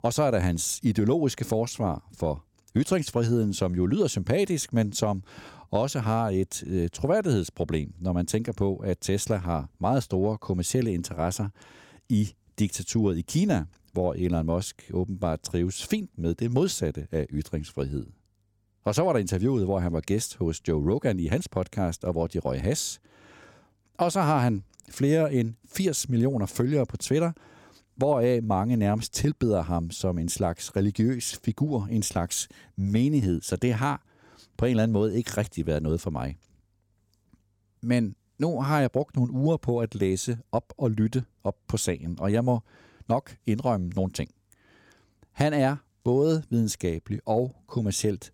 og så er der hans ideologiske forsvar for ytringsfriheden, som jo lyder sympatisk, men som også har et øh, troværdighedsproblem, når man tænker på, at Tesla har meget store kommercielle interesser i diktaturet i Kina, hvor Elon Musk åbenbart trives fint med det modsatte af ytringsfrihed. Og så var der interviewet, hvor han var gæst hos Joe Rogan i hans podcast, og hvor de røg has. Og så har han flere end 80 millioner følgere på Twitter hvoraf mange nærmest tilbeder ham som en slags religiøs figur, en slags menighed. Så det har på en eller anden måde ikke rigtig været noget for mig. Men nu har jeg brugt nogle uger på at læse op og lytte op på sagen, og jeg må nok indrømme nogle ting. Han er både videnskabelig og kommercielt